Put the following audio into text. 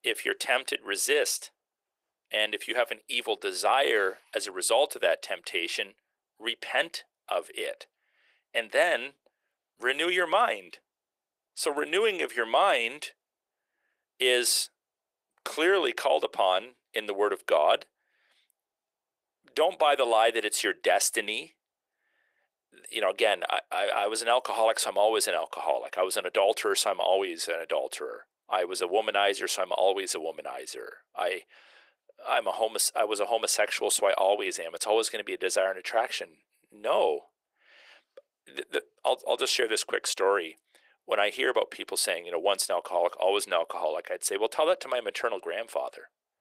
If you're tempted, resist. And if you have an evil desire as a result of that temptation, repent of it and then renew your mind. So renewing of your mind is clearly called upon in the Word of God. Don't buy the lie that it's your destiny. You know, again, I, I, I was an alcoholic, so I'm always an alcoholic. I was an adulterer, so I'm always an adulterer. I was a womanizer, so I'm always a womanizer. I I'm a homos- I was a homosexual, so I always am. It's always going to be a desire and attraction. No. The, the, I'll, I'll just share this quick story. When I hear about people saying, you know, once an alcoholic, always an alcoholic, I'd say, well, tell that to my maternal grandfather.